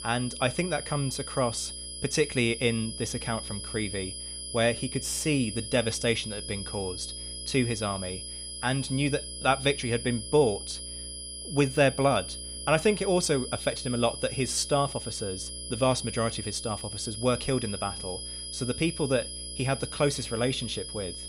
And I think that comes across particularly in this account from Creevey, where he could see the devastation that had been caused to his army and knew that that victory had been bought with their blood and i think it also affected him a lot that his staff officers the vast majority of his staff officers were killed in the battle so the people that he had the closest relationship with